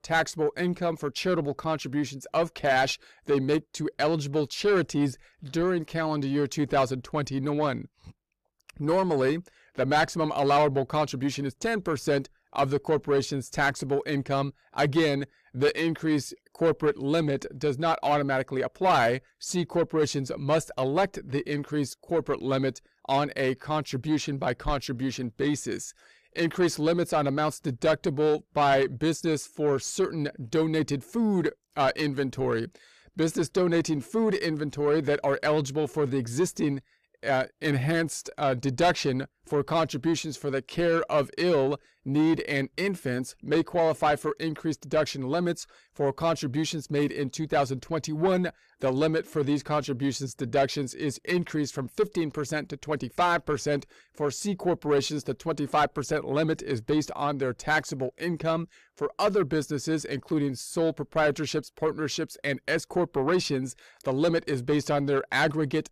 taxable income for charitable contributions of cash they make to eligible charities during calendar year 2021. Normally, the maximum allowable contribution is 10% of the corporation's taxable income. Again, the increased corporate limit does not automatically apply. C corporations must elect the increased corporate limit on a contribution by contribution basis. Increased limits on amounts deductible by business for certain donated food uh, inventory. Business donating food inventory that are eligible for the existing uh, enhanced uh, deduction for contributions for the care of ill, need, and infants may qualify for increased deduction limits for contributions made in 2021. The limit for these contributions deductions is increased from 15% to 25%. For C corporations, the 25% limit is based on their taxable income. For other businesses, including sole proprietorships, partnerships, and S corporations, the limit is based on their aggregate